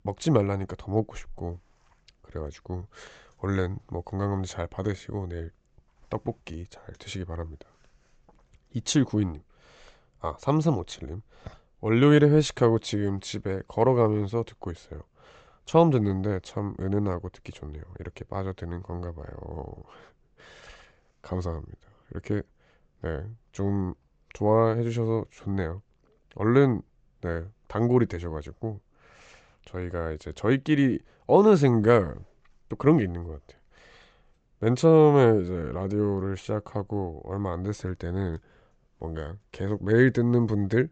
먹지 말라니까 더 먹고 싶고 그래가지고 원래는 뭐 건강검진 잘 받으시고 내일 떡볶이 잘 드시기 바랍니다. 2792님 아 3357님 월요일에 회식하고 지금 집에 걸어가면서 듣고 있어요. 처음 듣는데 참 은은하고 듣기 좋네요. 이렇게 빠져드는 건가 봐요. 감사합니다. 이렇게 네좀 좋아해 주셔서 좋네요. 얼른, 네, 단골이 되셔가지고, 저희가 이제, 저희끼리, 어느샌가 또 그런 게 있는 것 같아요. 맨 처음에 이제, 라디오를 시작하고, 얼마 안 됐을 때는, 뭔가, 계속 매일 듣는